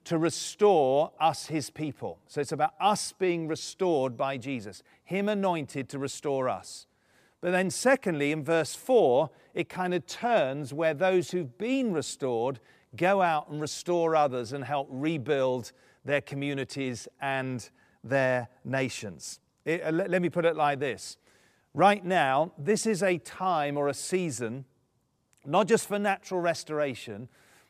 to restore us, his people. So it's about us being restored by Jesus, him anointed to restore us. But then, secondly, in verse four, it kind of turns where those who've been restored. Go out and restore others and help rebuild their communities and their nations. It, let me put it like this right now, this is a time or a season, not just for natural restoration,